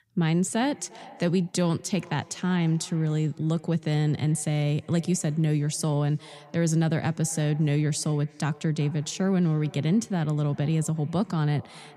mindset that we don't take that time to really look within and say like you said know your soul and there was another episode know your soul with dr david sherwin where we get into that a little bit he has a whole book on it